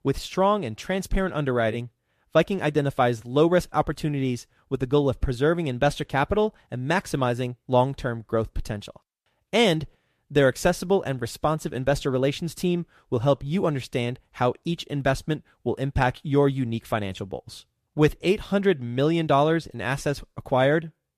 With strong and transparent underwriting, Viking identifies low-risk opportunities with the goal of preserving investor capital and maximizing long-term growth potential. And their accessible and responsive investor relations team will help you understand how each investment will impact your unique financial goals. With $800 million in assets acquired,